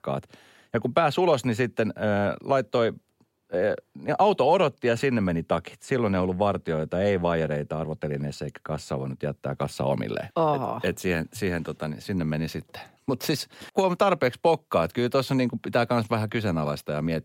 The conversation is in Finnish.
Ja kun pääsi ulos, niin sitten ö, laittoi... Ja auto odotti ja sinne meni takit. Silloin ne on ollut ei ollut vartioita, ei vajereita, arvotelineissa eikä kassa voinut jättää kassa omilleen. Et, et, siihen, siihen tota, niin, sinne meni sitten. Mutta siis kun on tarpeeksi pokkaa, että kyllä tuossa niin pitää myös vähän kyseenalaista ja